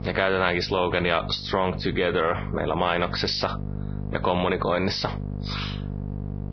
ja käytetäänkin slogania Strong Together meillä mainoksessa ja kommunikoinnissa.